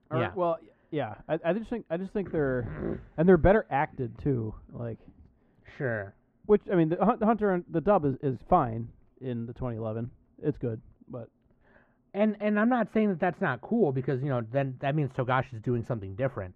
Yeah. well yeah I, I just think I just think they're and they're better acted too like sure which i mean the hunter and the dub is, is fine in the 2011 it's good but and and I'm not saying that that's not cool because you know then that means togash is doing something